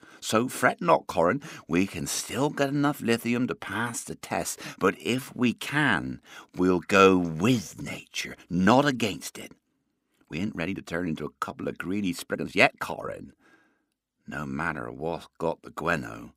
So fret not, Corin. We can still get enough lithium to pass the test. But if we can, we'll go with nature, not against it. We ain't ready to turn into a couple of greedy spriggans yet, Corin. No matter what got the Gweno,